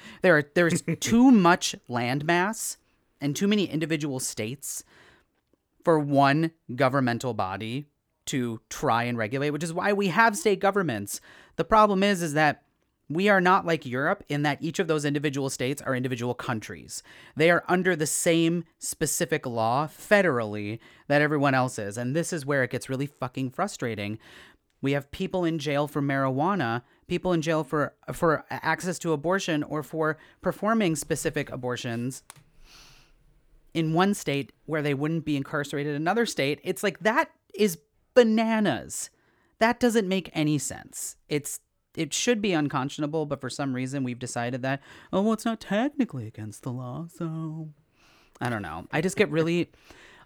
there are there is too much land mass and too many individual states for one governmental body to try and regulate, which is why we have state governments. The problem is is that we are not like Europe in that each of those individual states are individual countries. They are under the same specific law federally that everyone else is, and this is where it gets really fucking frustrating. We have people in jail for marijuana, people in jail for for access to abortion or for performing specific abortions in one state where they wouldn't be incarcerated in another state. It's like that is bananas. That doesn't make any sense. It's it should be unconscionable, but for some reason we've decided that oh well it's not technically against the law, so I don't know. I just get really